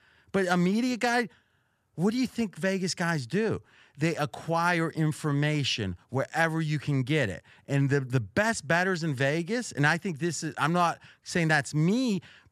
but a media guy, what do you think Vegas guys do? They acquire information wherever you can get it, and the the best betters in Vegas, and I think this is i 'm not saying that's me."